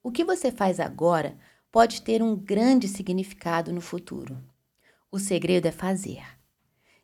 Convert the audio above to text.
O que você faz agora pode ter um grande significado no futuro. O segredo é fazer.